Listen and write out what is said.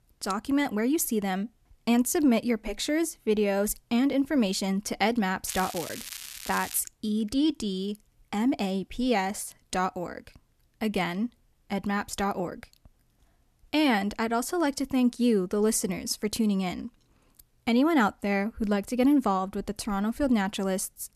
document where you see them, and submit your pictures, videos, and information to edmaps.org. That's EDD. MAPS.org. Again, edmaps.org. And I'd also like to thank you, the listeners, for tuning in. Anyone out there who'd like to get involved with the Toronto Field Naturalists